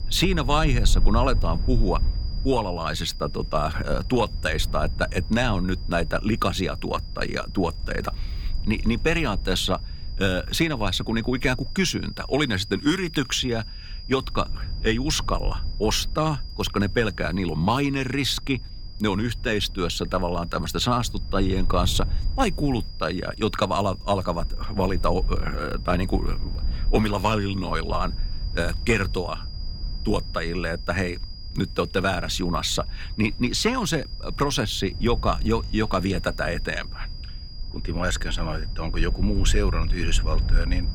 Siinä vaiheessa, kun aletaan puhua, puolalaisista tuotteista, että, että nämä on nyt näitä likaisia tuottajia, tuotteita. Ni, niin periaatteessa siinä vaiheessa, kun niinku ikään kuin kysyntä, oli ne sitten yrityksiä, jotka ei uskalla ostaa, koska ne pelkää, niillä on maine-riski, ne on yhteistyössä tavallaan tämmöistä saastuttajien kanssa, tai kuluttajia, jotka alkavat valita, tai niinku omilla valinnoillaan kertoa tuottajille, että hei, nyt te olette väärässä junassa, niin, niin se on se prosessi, joka, joka vie tätä eteenpäin. Kun Timo äsken sanoi, että onko joku muu seurannut Yhdysvaltoja, niin